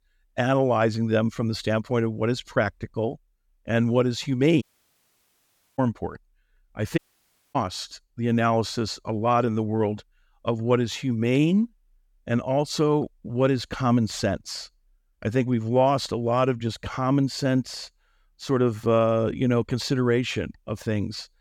analyzing them from the standpoint of what is practical and what is humane, more important. I think lost the analysis a lot in the world of what is humane and also what is common sense I think we've lost a lot of just common sense sort of uh, you know consideration of things